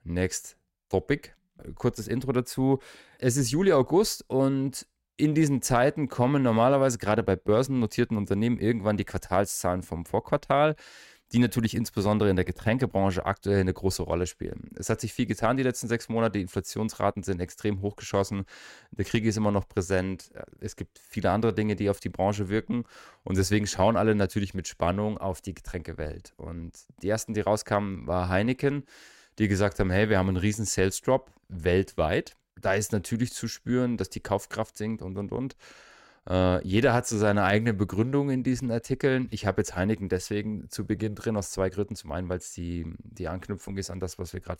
Next Topic: Kurzes Intro dazu. Es ist Juli, August und in diesen Zeiten kommen normalerweise gerade bei börsennotierten Unternehmen irgendwann die Quartalszahlen vom Vorquartal die natürlich insbesondere in der Getränkebranche aktuell eine große Rolle spielen. Es hat sich viel getan die letzten sechs Monate. Die Inflationsraten sind extrem hochgeschossen. Der Krieg ist immer noch präsent. Es gibt viele andere Dinge, die auf die Branche wirken und deswegen schauen alle natürlich mit Spannung auf die Getränkewelt. Und die ersten, die rauskamen, war Heineken, die gesagt haben: Hey, wir haben einen Riesen-Sales-Drop weltweit. Da ist natürlich zu spüren, dass die Kaufkraft sinkt und und und. Uh, jeder hat so seine eigene Begründung in diesen Artikeln. Ich habe jetzt Heineken deswegen zu Beginn drin aus zwei Gründen. Zum einen, weil es die, die Anknüpfung ist an das, was wir